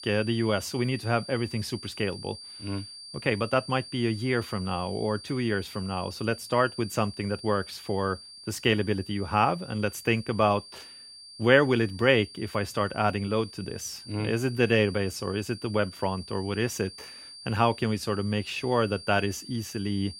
uh, the us so we need to have everything super scalable mm. Okay, but that might be a year from now or 2 years from now. So let's start with something that works for the scalability you have and let's think about where will it break if I start adding load to this? Mm-hmm. Is it the database or is it the web front or what is it? And how can we sort of make sure that that is easily